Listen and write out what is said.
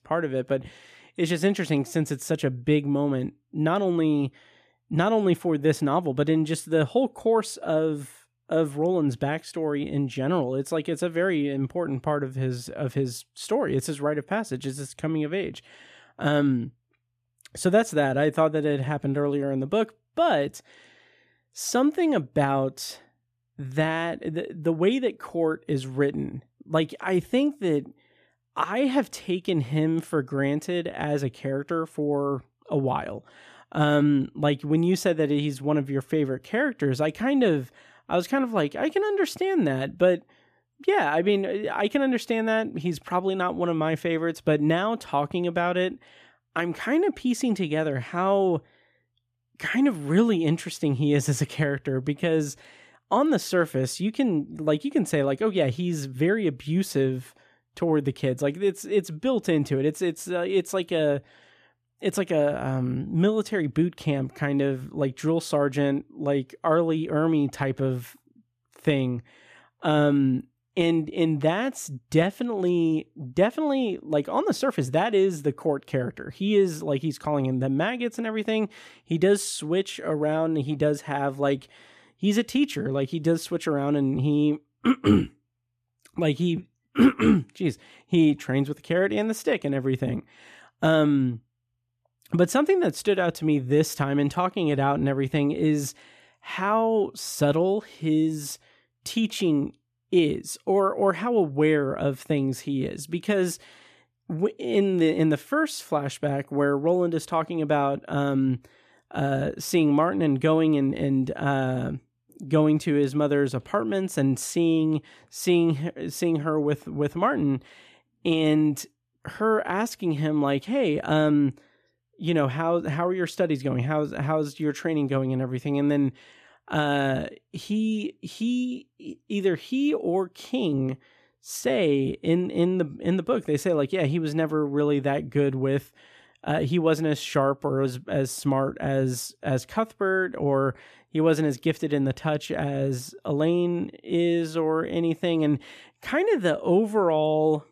part of it but it's just interesting since it's such a big moment not only not only for this novel but in just the whole course of of roland's backstory in general it's like it's a very important part of his of his story it's his rite of passage it's his coming of age um so that's that i thought that it happened earlier in the book but something about that the, the way that court is written like i think that i have taken him for granted as a character for a while um like when you said that he's one of your favorite characters i kind of i was kind of like i can understand that but yeah i mean i can understand that he's probably not one of my favorites but now talking about it i'm kind of piecing together how kind of really interesting he is as a character because on the surface, you can like you can say like, oh yeah, he's very abusive toward the kids. Like it's it's built into it. It's it's uh, it's like a it's like a um, military boot camp kind of like drill sergeant like Arlie Ermy type of thing. Um, and and that's definitely definitely like on the surface, that is the court character. He is like he's calling him the maggots and everything. He does switch around. He does have like. He's a teacher. Like he does switch around, and he, like he, jeez, he trains with the carrot and the stick and everything. Um, but something that stood out to me this time in talking it out and everything is how subtle his teaching is, or or how aware of things he is. Because w- in the in the first flashback where Roland is talking about um, uh, seeing Martin and going and and uh going to his mother's apartments and seeing seeing seeing her with with Martin and her asking him like hey um you know how how are your studies going how's how's your training going and everything and then uh he he either he or king say in in the in the book they say like yeah he was never really that good with uh he wasn't as sharp or as as smart as as Cuthbert or he wasn't as gifted in the touch as elaine is or anything and kind of the overall